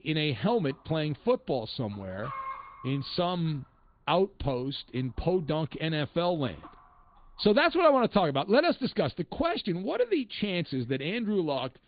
in a helmet playing football somewhere in some outpost in podunk NFL land? So that's what I want to talk about. Let us discuss the question What are the chances that Andrew Luck